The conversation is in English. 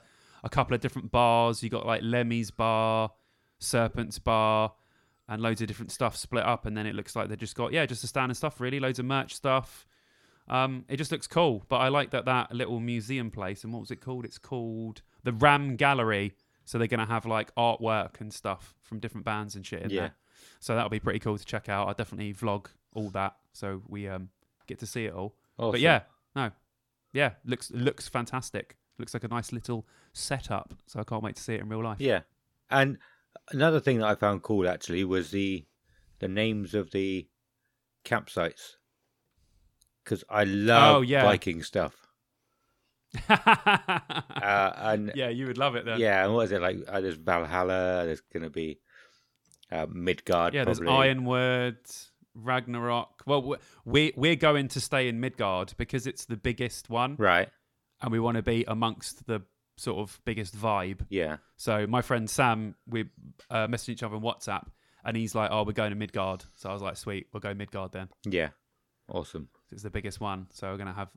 a couple of different bars you got like lemmy's bar serpents bar and loads of different stuff split up and then it looks like they've just got yeah just the standard stuff really loads of merch stuff Um, it just looks cool but i like that that little museum place and what was it called it's called the ram gallery so they're gonna have like artwork and stuff from different bands and shit in yeah. there. So that'll be pretty cool to check out. I'll definitely vlog all that so we um get to see it all. Awesome. but yeah, no. Yeah, looks looks fantastic. Looks like a nice little setup. So I can't wait to see it in real life. Yeah. And another thing that I found cool actually was the the names of the campsites. Cause I love oh, yeah. biking stuff. uh, and yeah, you would love it, though. Yeah, and what is it like? Uh, there's Valhalla. There's going to be uh Midgard. Yeah, probably. there's words, Ragnarok. Well, we we're going to stay in Midgard because it's the biggest one, right? And we want to be amongst the sort of biggest vibe. Yeah. So my friend Sam, we're uh, messaging each other on WhatsApp, and he's like, "Oh, we're going to Midgard." So I was like, "Sweet, we'll go Midgard then." Yeah, awesome. It's the biggest one. So we're going to have,